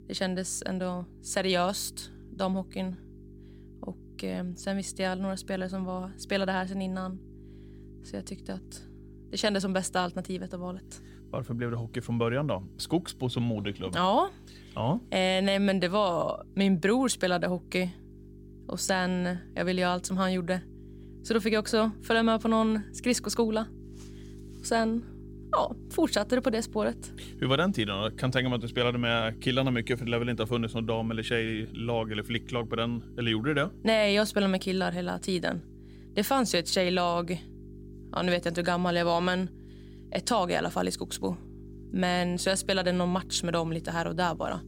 det kändes ändå seriöst. Och, eh, sen visste jag några spelare som var, spelade här sen innan. Så jag tyckte att Det kändes som bästa alternativet. av valet. Varför blev det hockey från början? då? Skogsbo som moderklubb. Ja. Ah. Eh, nej, men det var, min bror spelade hockey, och sen, jag ville göra allt som han gjorde. Så då fick jag också följa med på någon skridskoskola. Och sen ja, fortsatte du på det spåret. Hur var den tiden då? Kan tänka om att du spelade med killarna mycket- för det hade väl inte funnits någon dam- eller tjejlag- eller flicklag på den? Eller gjorde du det? Nej, jag spelade med killar hela tiden. Det fanns ju ett tjejlag. Ja, nu vet jag inte hur gammal jag var- men ett tag i alla fall i Skogsbo. Men, så jag spelade någon match med dem lite här och där bara.